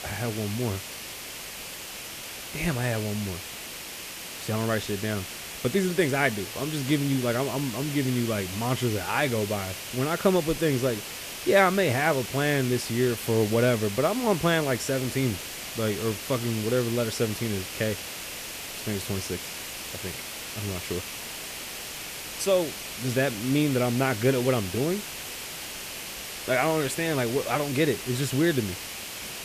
I have one more. Damn, I have one more. See, I don't write shit down. But these are the things I do. I'm just giving you, like, I'm I'm, I'm giving you like monsters that I go by. When I come up with things like, yeah, I may have a plan this year for whatever, but I'm on plan like 17. Like, or fucking whatever letter 17 is, K. Which I think is 26. I think. I'm not sure. So does that mean that I'm not good at what I'm doing? Like I don't understand. Like, what I don't get it. It's just weird to me.